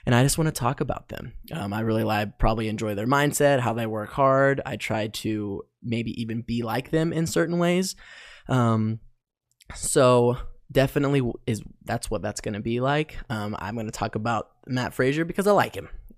and i just want to talk about them um, i really I probably enjoy their mindset how they work hard i try to maybe even be like them in certain ways um, so definitely is that's what that's gonna be like um, i'm gonna talk about matt Frazier because i like him